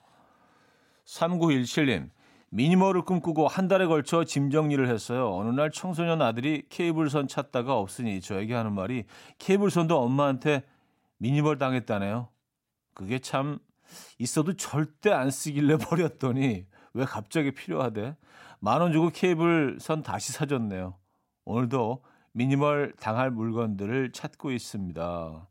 3917님. 미니멀을 꿈꾸고 한 달에 걸쳐 짐정리를 했어요. 어느 날 청소년 아들이 케이블선 찾다가 없으니 저에게 하는 말이 케이블선도 엄마한테 미니멀 당했다네요. 그게 참... 있어도 절대 안 쓰길래 버렸더니 왜 갑자기 필요하대 만원 주고 케이블 선 다시 사줬네요 오늘도 미니멀 당할 물건들을 찾고 있습니다